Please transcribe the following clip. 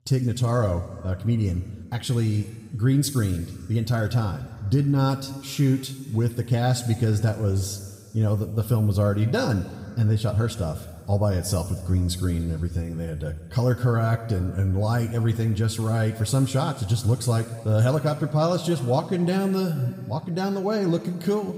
Tig Notaro, a comedian, actually green screened the entire time. Did not shoot with the cast because that was. You know the the film was already done, and they shot her stuff all by itself with green screen and everything. They had to color correct and, and light everything just right. For some shots, it just looks like the helicopter pilot's just walking down the walking down the way, looking cool